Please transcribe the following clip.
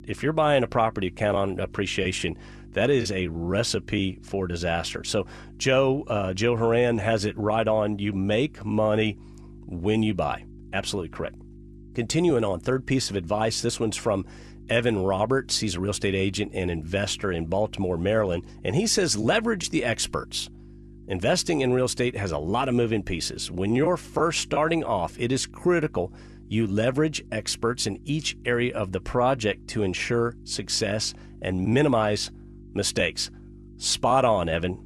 If you're buying a property account on appreciation, that is a recipe for disaster. So, Joe, uh, Joe Haran has it right on. You make money when you buy. Absolutely correct. Continuing on, third piece of advice. This one's from Evan Roberts. He's a real estate agent and investor in Baltimore, Maryland. And he says, Leverage the experts. Investing in real estate has a lot of moving pieces. When you're first starting off, it is critical. You leverage experts in each area of the project to ensure success and minimize mistakes. Spot on, Evan.